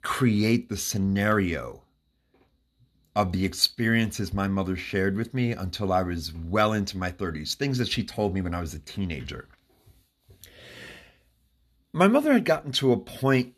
create the scenario of the experiences my mother shared with me until I was well into my 30s, things that she told me when I was a teenager. My mother had gotten to a point,